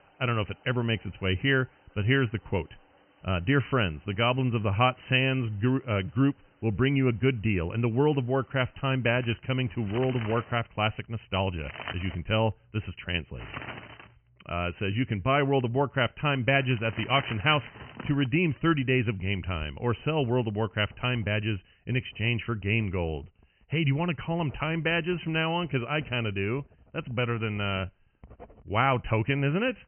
I don't know if it ever makes its way here, but here's the quote uh, Dear friends, the Goblins of the Hot Sands gr- uh, group. Will bring you a good deal, and the World of Warcraft time badge is coming to World of Warcraft Classic nostalgia. As you can tell, this is translated. Uh, it says you can buy World of Warcraft time badges at the auction house to redeem 30 days of game time, or sell World of Warcraft time badges in exchange for game gold. Hey, do you want to call them time badges from now on? Because I kind of do. That's better than a Wow token, isn't it?